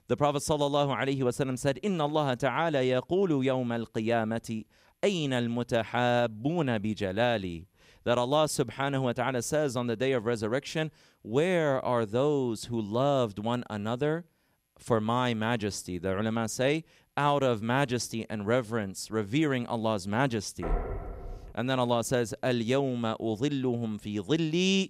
The Prophet عليه said, إن الله تعالى يقول يوم القيامة أين المتحابون بجلالي. That Allah سبحانه وتعالى says on the day of resurrection, where are those who loved one another for my majesty? The ulama say out of majesty and reverence, revering Allah's majesty. And then Allah says, اليوم أظلهم في ظلي.